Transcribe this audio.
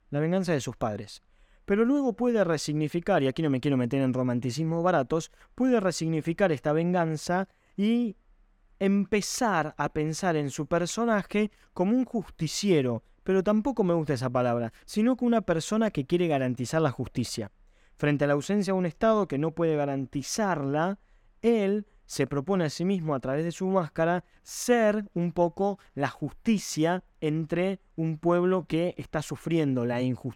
la venganza de sus padres. Pero luego puede resignificar, y aquí no me quiero meter en romanticismos baratos, puede resignificar esta venganza y empezar a pensar en su personaje como un justiciero, pero tampoco me gusta esa palabra, sino como una persona que quiere garantizar la justicia. Frente a la ausencia de un Estado que no puede garantizarla, él se propone a sí mismo, a través de su máscara, ser un poco la justicia entre un pueblo que está sufriendo la